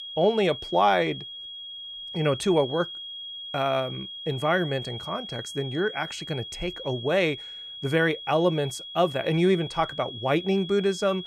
only applied, you know, to a work um, environment and context. Then you're actually going to take away the very elements of that. And you even talk about whitening Buddhism,